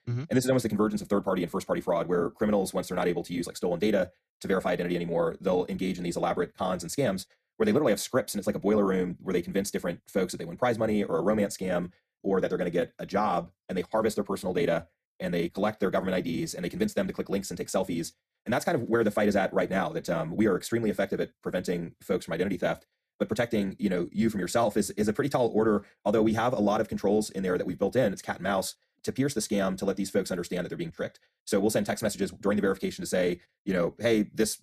mm-hmm. and this is almost the convergence of third party and first party fraud where criminals once they're not able to use like stolen data to verify identity anymore they'll engage in these elaborate cons and scams where they literally have scripts and it's like a boiler room where they convince different folks that they won prize money or a romance scam or that they're going to get a job and they harvest their personal data and they collect their government IDs, and they convince them to click links and take selfies, and that's kind of where the fight is at right now. That um, we are extremely effective at preventing folks from identity theft, but protecting you know you from yourself is is a pretty tall order. Although we have a lot of controls in there that we've built in, it's cat and mouse to pierce the scam to let these folks understand that they're being tricked. So we'll send text messages during the verification to say, you know, hey, this